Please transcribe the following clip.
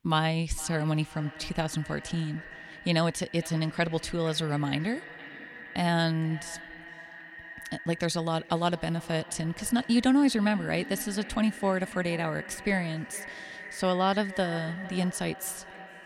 my ceremony from 2014 you know it's a, it's an incredible tool as a reminder and like there's a lot a lot of benefits and because not you don't always remember right this is a 24 to 48 hour experience so a lot of the the insights